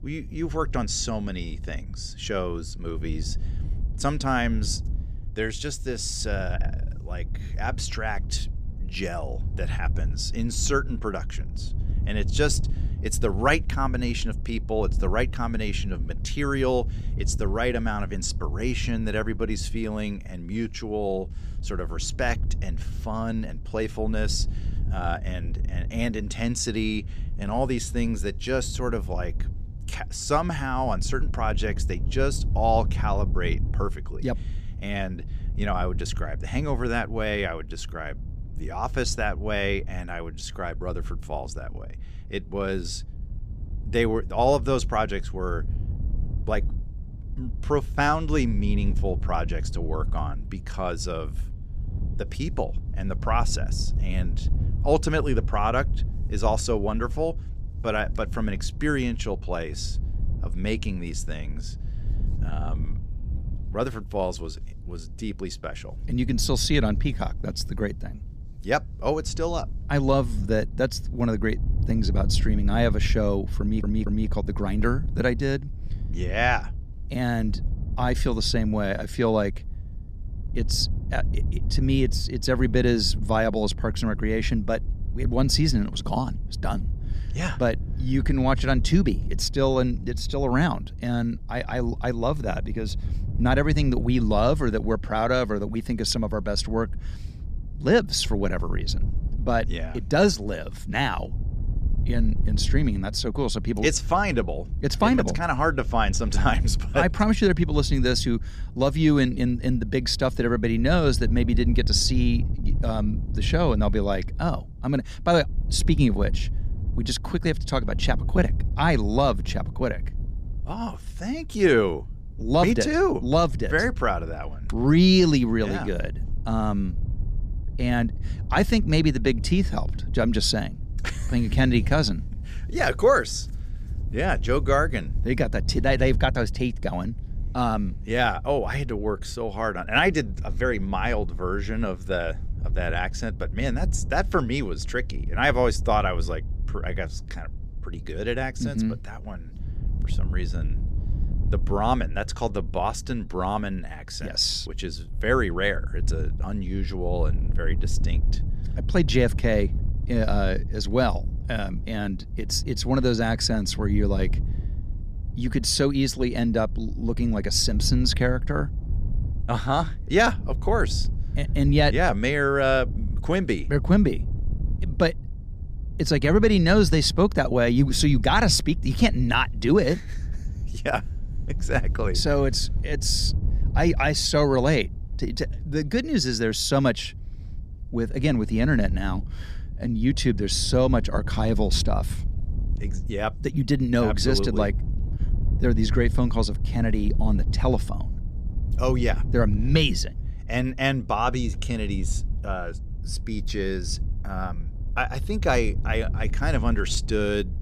we, you've worked on so many things, shows, movies. Sometimes there's just this uh, like abstract gel that happens in certain productions, and it's just. It's the right combination of people. It's the right combination of material. It's the right amount of inspiration that everybody's feeling, and mutual sort of respect, and fun, and playfulness, uh, and and and intensity, and all these things that just sort of like ca- somehow on certain projects they just all calibrate perfectly. Yep. And you know, I would describe the Hangover that way. I would describe the office that way and I would describe Rutherford Falls that way. It was they were all of those projects were like profoundly meaningful projects to work on because of the people and the process and ultimately the product is also wonderful but I, but from an experiential place of making these things, um, Rutherford Falls was was deeply special and you can still see it on peacock that's the great thing yep oh it's still up i love that that's one of the great things about streaming i have a show for me called the grinder that i did yeah and i feel the same way i feel like it's it, it, to me it's it's every bit as viable as parks and recreation but we had one season and it was gone it was done yeah but you can watch it on tubi it's still and it's still around and I, I i love that because not everything that we love or that we're proud of or that we think is some of our best work lives for whatever reason but yeah it does live now in in streaming and that's so cool so people It's findable. It's findable. It's kind of hard to find sometimes but I promise you there are people listening to this who love you in in in the big stuff that everybody knows that maybe didn't get to see um the show and they'll be like, "Oh, I'm going to By the way, speaking of which, we just quickly have to talk about chappaquiddick I love chappaquiddick Oh, thank you. Loved Me it. Too. Loved it. Very proud of that one. Really really yeah. good. Um and i think maybe the big teeth helped i'm just saying i think mean, a Kennedy cousin yeah of course yeah joe gargan they got that te- they, they've got those teeth going um, yeah oh i had to work so hard on and i did a very mild version of the of that accent but man that's that for me was tricky and i've always thought i was like per, i guess kind of pretty good at accents mm-hmm. but that one for some reason the brahmin that's called the boston brahmin accent yes. which is very rare it's a unusual and very distinct i played jfk uh as well um and it's it's one of those accents where you're like you could so easily end up looking like a simpsons character uh huh yeah of course and, and yet yeah mayor uh, quimby mayor quimby but it's like everybody knows they spoke that way you so you got to speak you can't not do it yeah exactly so it's it's i i so relate to, to, the good news is there's so much with again with the internet now and youtube there's so much archival stuff Ex- yeah that you didn't know Absolutely. existed like there are these great phone calls of kennedy on the telephone oh yeah they're amazing and and bobby kennedy's uh, speeches um, I, I think I, I i kind of understood